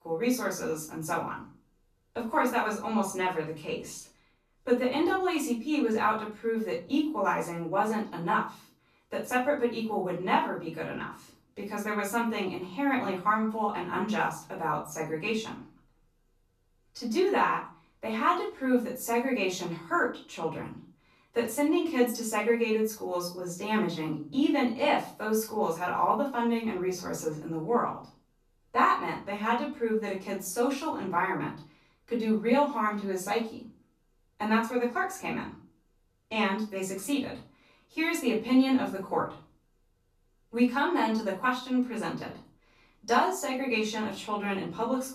resources, and so on. Of course, that was almost never the case. But the NAACP was out to prove that equalizing wasn't enough, that separate but equal would never be good enough. Because there was something inherently harmful and unjust about segregation. To do that, they had to prove that segregation hurt children, that sending kids to segregated schools was damaging, even if those schools had all the funding and resources in the world. That meant they had to prove that a kid's social environment could do real harm to his psyche. And that's where the clerks came in. And they succeeded. Here's the opinion of the court. We come then to the question presented Does segregation of children in public